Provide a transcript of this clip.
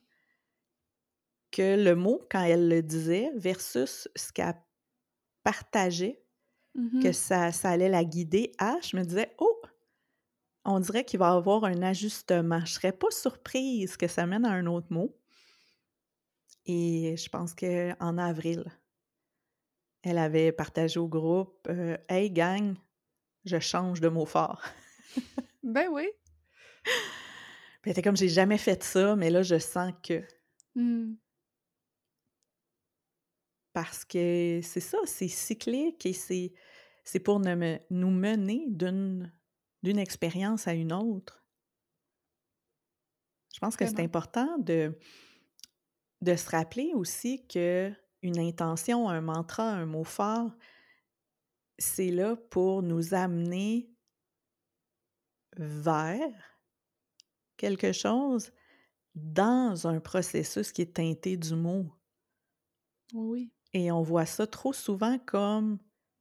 que le mot quand elle le disait versus ce qu'a partagé mm-hmm. que ça, ça allait la guider à je me disais oh on dirait qu'il va avoir un ajustement je serais pas surprise que ça mène à un autre mot et je pense que en avril elle avait partagé au groupe euh, Hey gang, je change de mot fort. ben oui. Elle ben, comme, J'ai jamais fait ça, mais là, je sens que. Mm. Parce que c'est ça, c'est cyclique et c'est, c'est pour ne me, nous mener d'une, d'une expérience à une autre. Je pense Très que bon. c'est important de, de se rappeler aussi que une intention, un mantra, un mot fort, c'est là pour nous amener vers quelque chose dans un processus qui est teinté du mot. Oui, et on voit ça trop souvent comme